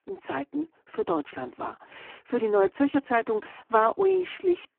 Zeiten für Deutschland war. Für die Neue Zöcher Zeitung war Ue schlicht